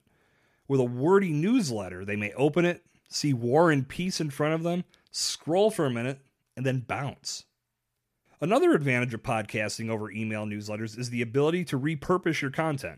With a wordy newsletter, they may open it, see war and peace in front of them, scroll for a minute, and then bounce. Another advantage of podcasting over email newsletters is the ability to repurpose your